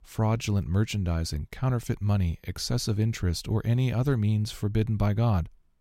fraudulent merchandising, counterfeit money, excessive interest, or any other means forbidden by God.